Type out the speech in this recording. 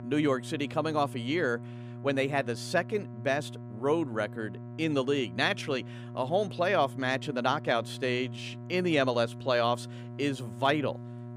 new york city coming off a year when they had the second best road record in the league naturally a home playoff match in the knockout stage in the mls playoffs is vital.